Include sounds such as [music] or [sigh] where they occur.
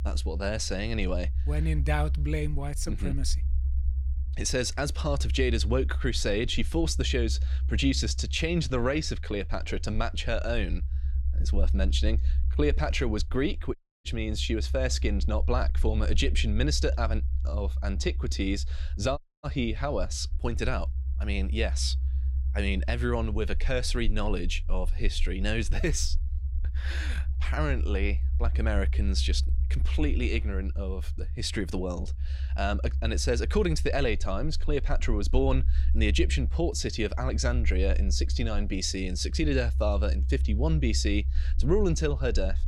that's what they're saying anyway. When in doubt, blame white supremacy. Mm-hmm. It says As part of Jada's woke crusade, she forced the show's producers to change the race of Cleopatra to match her own. It's worth mentioning. Cleopatra was Greek, which means she was fair skinned, not black. Former Egyptian Minister of Antiquities, Zahi Hawass, pointed out. I mean, yes. I mean, everyone with a cursory knowledge of history knows this. [laughs] Apparently, Black Americans just completely ignorant of the history of the world. Um, and it says, according to the LA Times, Cleopatra was born in the Egyptian port city of Alexandria in 69 BC and succeeded her father in 51 BC to rule until her death